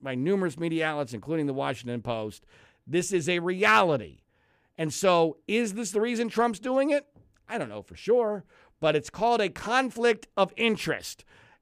by numerous media outlets, including the Washington Post. This is a reality. And so, is this the reason Trump's doing it? I don't know for sure, but it's called a conflict of interest.